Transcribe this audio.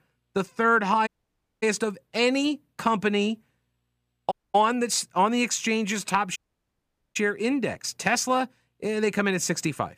the third highest of any company on the on the exchange's top share index. Tesla, eh, they come in at sixty-five.